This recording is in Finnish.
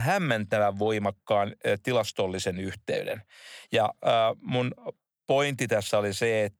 hämmentävän voimakkaan tilastollisen yhteyden. Ja ää, mun pointti tässä oli se,